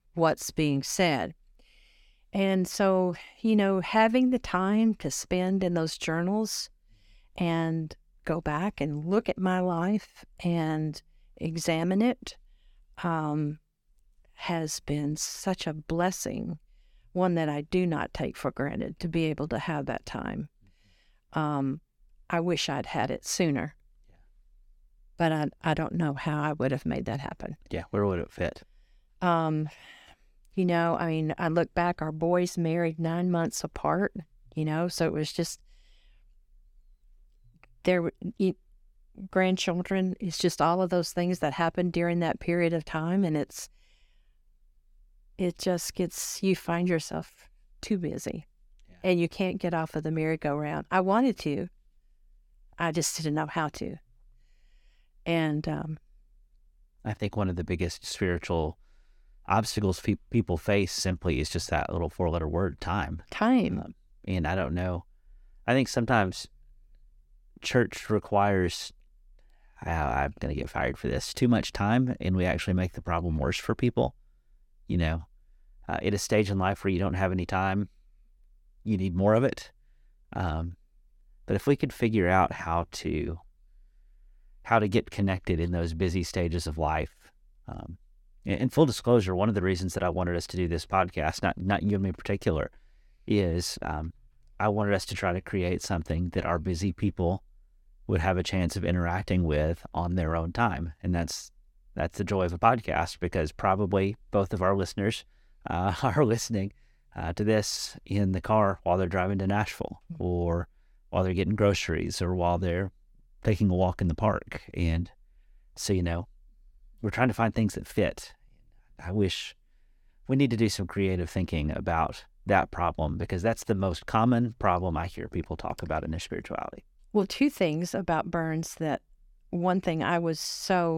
what's being said. And so, you know, having the time to spend in those journals and go back and look at my life and examine it um has been such a blessing one that i do not take for granted to be able to have that time um i wish i'd had it sooner yeah. but i i don't know how i would have made that happen yeah where would it fit um you know i mean i look back our boys married 9 months apart you know so it was just there you, Grandchildren is just all of those things that happen during that period of time. and it's it just gets you find yourself too busy yeah. and you can't get off of the merry-go-round. I wanted to. I just didn't know how to. And um, I think one of the biggest spiritual obstacles pe- people face simply is just that little four-letter word time. time. And I don't know. I think sometimes church requires, I, i'm going to get fired for this too much time and we actually make the problem worse for people you know uh, at a stage in life where you don't have any time you need more of it um, but if we could figure out how to how to get connected in those busy stages of life um, and, and full disclosure one of the reasons that i wanted us to do this podcast not not you and me in particular is um, i wanted us to try to create something that our busy people would have a chance of interacting with on their own time, and that's that's the joy of a podcast because probably both of our listeners uh, are listening uh, to this in the car while they're driving to Nashville, or while they're getting groceries, or while they're taking a walk in the park. And so, you know, we're trying to find things that fit. I wish we need to do some creative thinking about that problem because that's the most common problem I hear people talk about in their spirituality. Well, two things about Burns that one thing I was so